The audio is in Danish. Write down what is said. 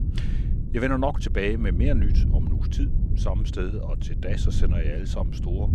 Jeg vender nok tilbage med mere nyt om nu tid samme sted. Og til da, så sender jeg alle sammen store